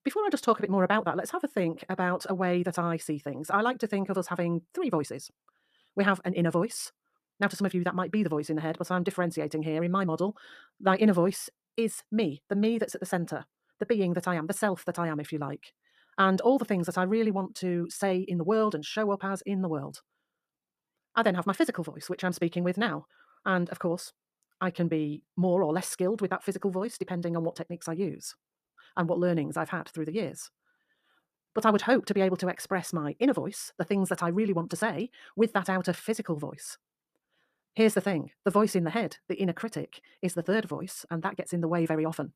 Before I just talk a bit more about that, let's have a think about a way that I see things. I like to think of us having three voices. We have an inner voice. Now, to some of you, that might be the voice in the head, but I'm differentiating here. In my model, thy inner voice is me, the me that's at the centre, the being that I am, the self that I am, if you like. And all the things that I really want to say in the world and show up as in the world. I then have my physical voice, which I'm speaking with now. And of course, I can be more or less skilled with that physical voice depending on what techniques I use and what learnings I've had through the years. But I would hope to be able to express my inner voice, the things that I really want to say, with that outer physical voice. Here's the thing the voice in the head, the inner critic, is the third voice, and that gets in the way very often.